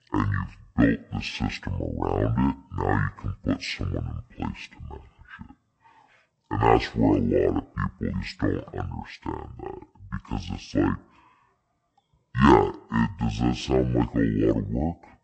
And you've built the system around it. Now you can put someone in place to manage it. And that's where a lot of people just don't understand that because it's like, yeah, it, does that sound like a lot of work?